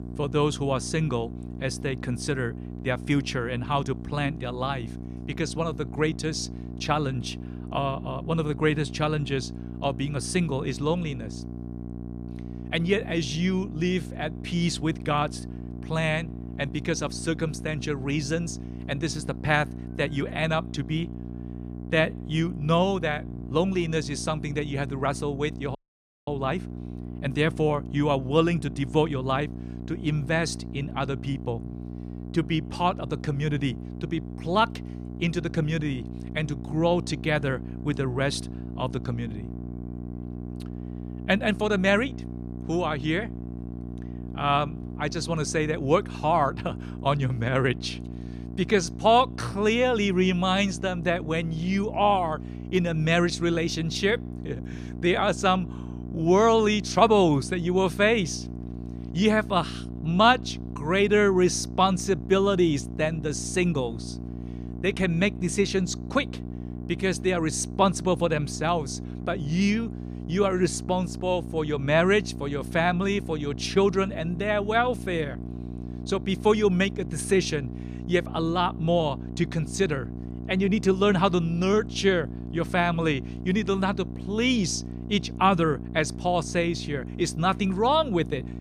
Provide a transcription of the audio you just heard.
for those who are single as they consider. Their future and how to plan their life, because one of the greatest challenge, uh, uh, one of the greatest challenges of being a single is loneliness. And yet, as you live at peace with God's plan, and because of circumstantial reasons, and this is the path that you end up to be, that you know that loneliness is something that you have to wrestle with your whole life, and therefore you are willing to devote your life to invest in other people to be part of the community, to be plucked into the community and to grow together with the rest of the community. And, and for the married who are here, um, I just want to say that work hard on your marriage because Paul clearly reminds them that when you are in a marriage relationship, there are some worldly troubles that you will face. You have a... Much greater responsibilities than the singles. They can make decisions quick because they are responsible for themselves. But you, you are responsible for your marriage, for your family, for your children, and their welfare. So before you make a decision, you have a lot more to consider. And you need to learn how to nurture your family. You need to learn how to please each other, as Paul says here. There's nothing wrong with it.